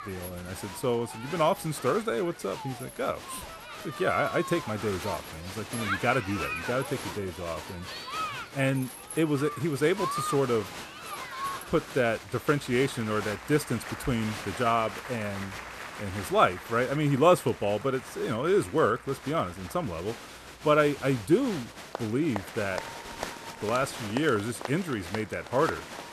deal and i said so I said, you've been off since thursday what's up he's like oh like yeah, I, I take my days off, man. He's like, you know, you got to do that. You got to take your days off, and and it was he was able to sort of put that differentiation or that distance between the job and and his life, right? I mean, he loves football, but it's you know it is work. Let's be honest in some level, but I I do believe that the last few years, this injuries made that harder.